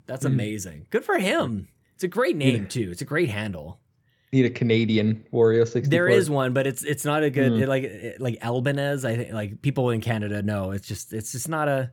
that's amazing. Mm. Good for him. It's a great name a, too. It's a great handle. Need a Canadian Wario Sixty Four. There is one, but it's it's not a good mm. it like it, like Albinez. I think like people in Canada know. It's just it's just not a